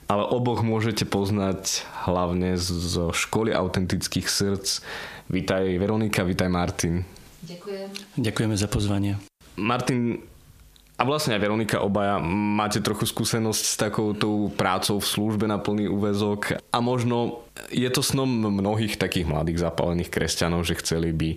ale oboch môžete poznať hlavne zo školy autentických srdc. Vítaj Veronika, vitaj Martin. Ďakujem. Ďakujeme za pozvanie. Martin, a vlastne aj Veronika obaja, máte trochu skúsenosť s takoutou prácou v službe na plný úvezok a možno je to snom mnohých takých mladých zapálených kresťanov, že chceli by